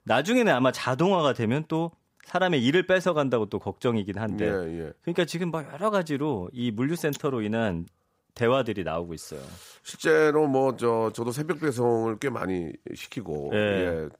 나중에는 아마 자동화가 되면 또 사람의 일을 뺏어간다고 또걱정이긴 한데 예, 예. 그러니까 지금 막 여러 가지로 이 물류센터로 인한 대화들이 나오고 있어요. 실제로 뭐저 저도 새벽 배송을 꽤 많이 시키고